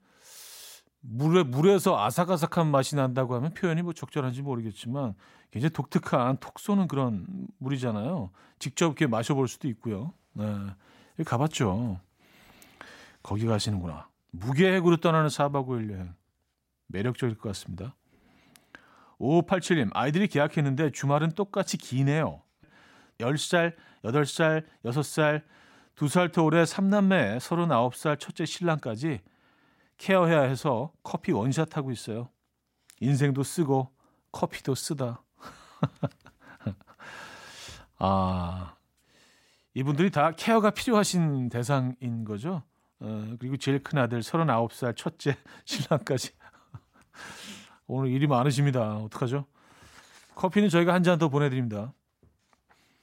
물에, 물에서 아삭아삭한 맛이 난다고 하면 표현이 뭐 적절한지 모르겠지만, 굉장히 독특한 톡 쏘는 그런 물이잖아요. 직접 이렇게 마셔볼 수도 있고요. 네. 여기 가봤죠. 거기 가시는구나. 무게핵으로 떠나는 사바고일행 매력적일 것 같습니다. 5587님, 아이들이 계약했는데 주말은 똑같이 기네요. 10살, 8살, 6살, 2살, 올해 3남매, 39살, 첫째 신랑까지 케어해야 해서 커피 원샷 하고 있어요. 인생도 쓰고 커피도 쓰다. 아, 이분들이 다 케어가 필요하신 대상인 거죠. 그리고 제일 큰 아들, 39살, 첫째 신랑까지. 오늘 일이 많으십니다. 어떡하죠? 커피는 저희가 한잔더 보내드립니다.